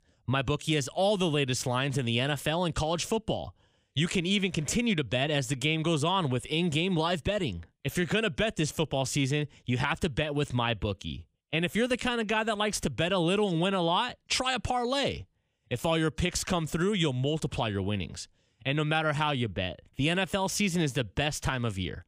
My Bookie has all the latest lines in the NFL and college football. You can even continue to bet as the game goes on with in game live betting. If you're going to bet this football season, you have to bet with My Bookie. And if you're the kind of guy that likes to bet a little and win a lot, try a parlay. If all your picks come through, you'll multiply your winnings. And no matter how you bet, the NFL season is the best time of year.